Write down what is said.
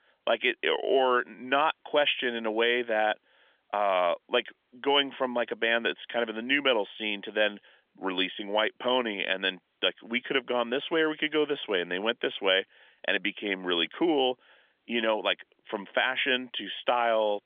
like it or not questioned in a way that, uh, like going from like a band that's kind of in the new metal scene to then releasing White Pony. And then, like, we could have gone this way or we could go this way. And they went this way and it became really cool, you know, like from fashion to style